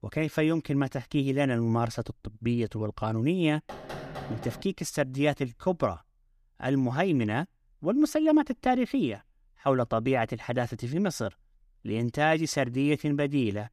وكيف يمكن ما تحكيه لنا الممارسة الطبية والقانونية من تفكيك السرديات الكبرى المهيمنة والمسلمات التاريخية حول طبيعة الحداثة في مصر لإنتاج سردية بديلة